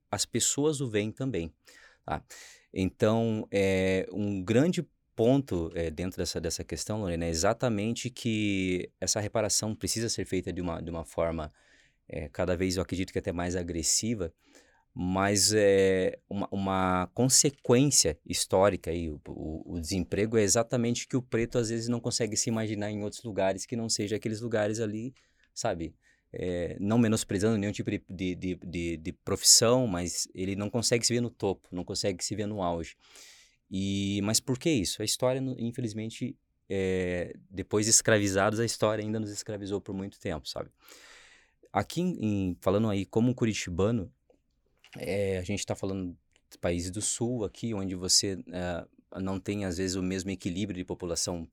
as pessoas o veem também tá? então é um grande ponto é, dentro dessa dessa questão Lorena, é exatamente que essa reparação precisa ser feita de uma de uma forma é, cada vez eu acredito que até mais agressiva mas é uma, uma consequência histórica aí o, o, o desemprego é exatamente que o preto às vezes não consegue se imaginar em outros lugares que não seja aqueles lugares ali sabe é, não menosprezando nenhum tipo de, de, de, de, de profissão mas ele não consegue se ver no topo não consegue se ver no auge e mas por que isso a história infelizmente é, depois escravizados a história ainda nos escravizou por muito tempo sabe aqui em, em, falando aí como um curitibano, é, a gente está falando de países do sul aqui onde você é, não tem às vezes o mesmo equilíbrio de população